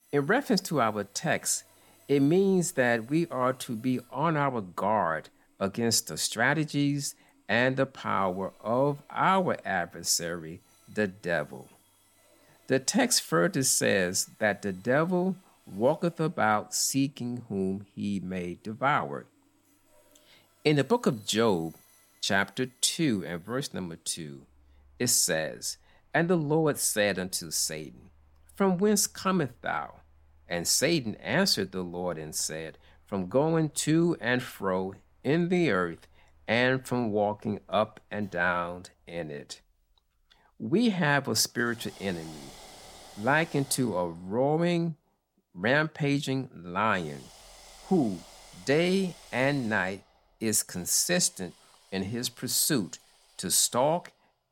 In reference to our text, it means that we are to be on our guard against the strategies and the power of our adversary. The devil. The text further says that the devil walketh about seeking whom he may devour. In the book of Job, chapter 2, and verse number 2, it says, And the Lord said unto Satan, From whence comest thou? And Satan answered the Lord and said, From going to and fro in the earth, and from walking up and down in it. We have a spiritual enemy, likened to a roaring, rampaging lion, who day and night is consistent in his pursuit to stalk